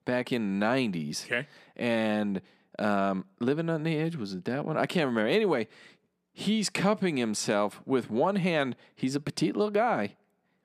back in the 90s. Okay. And um, Living on the Edge, was it that one? I can't remember. Anyway, he's cupping himself with one hand. He's a petite little guy.